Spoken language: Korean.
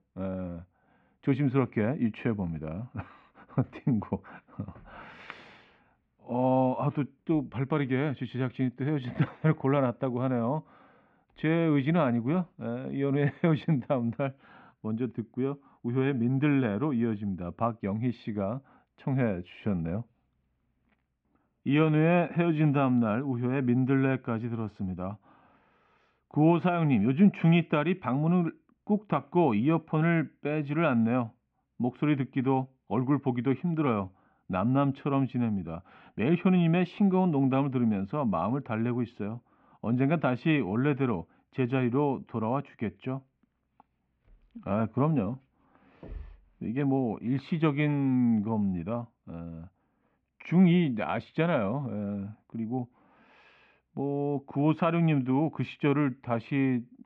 에, 조심스럽게 유추해봅니다. 띵고 <딩고. 웃음> 어, 아, 또, 또, 발 빠르게 제작진이 또 헤어진 다음 날 골라놨다고 하네요. 제 의지는 아니고요. 이연우의 헤어진 다음 날 먼저 듣고요. 우효의 민들레로 이어집니다. 박영희 씨가 청해 주셨네요. 이연우의 헤어진 다음 날 우효의 민들레까지 들었습니다. 구호 사형님, 요즘 중이 딸이 방문을 꾹 닫고 이어폰을 빼지를 않네요. 목소리 듣기도 얼굴 보기도 힘들어요. 남남처럼 지냅니다. 매일 효우님의 싱거운 농담을 들으면서 마음을 달래고 있어요. 언젠가 다시 원래대로 제자리로 돌아와 주겠죠. 아, 그럼요. 이게 뭐 일시적인 겁니다. 중이 아시잖아요. 그리고 뭐, 9546 님도 그 시절을 다시